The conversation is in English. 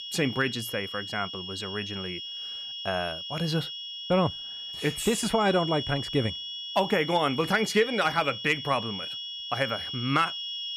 St. Bridget's Day, for example, was originally uh, what is it? I Don't know. It's... This is why I don't like Thanksgiving. Okay, go on. Well, Thanksgiving I have a big problem with. I have a mat.